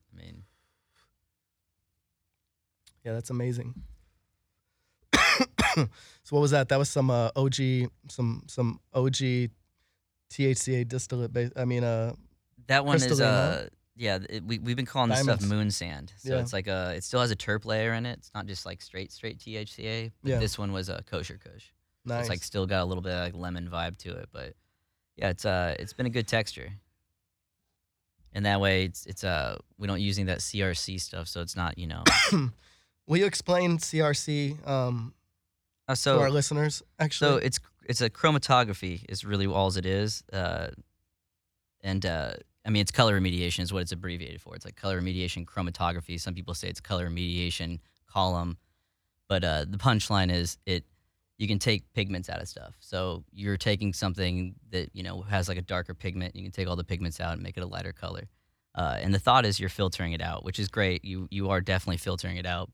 I mean Yeah, that's amazing. so what was that? That was some uh, OG some some OG T H C A distillate ba- I mean uh That one is uh out? yeah it, we have been calling this stuff moon sand. So yeah. it's like uh it still has a terp layer in it. It's not just like straight, straight THCA, but yeah. this one was a kosher kosher. Nice. So it's like, still got a little bit of like lemon vibe to it but yeah it's uh it's been a good texture and that way it's it's uh we don't using that crc stuff so it's not you know will you explain crc um uh, so to our listeners actually so it's it's a chromatography is really all it is uh, and uh, i mean it's color remediation is what it's abbreviated for it's like color remediation chromatography some people say it's color remediation column but uh the punchline is it you can take pigments out of stuff. So you're taking something that, you know, has like a darker pigment. And you can take all the pigments out and make it a lighter color. Uh, and the thought is you're filtering it out, which is great. You you are definitely filtering it out.